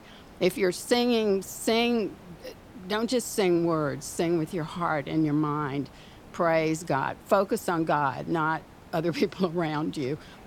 If you're singing, sing, don't just sing words, sing with your heart and your mind. Mm-hmm. Praise God. Focus on God, not other people around you.